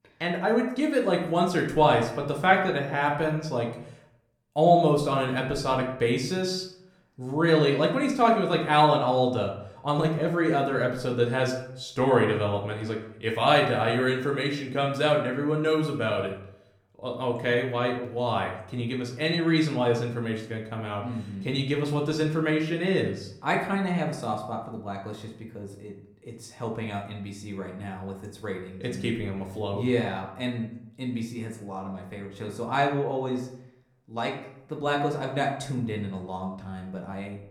And I would give it like once or twice, but the fact that it happens like almost on an episodic basis really, like when he's talking with like Alan Alda on like every other episode that has story development, he's like, if I die, your information comes out and everyone knows about it. Okay, why? Why can you give us any reason why this information is going to come out? Mm-hmm. Can you give us what this information is? I kind of have a soft spot for the blacklist just because it it's helping out NBC right now with its ratings. It's and, keeping them afloat. Yeah, and NBC has a lot of my favorite shows, so I will always like the blacklist. I've not tuned in in a long time, but I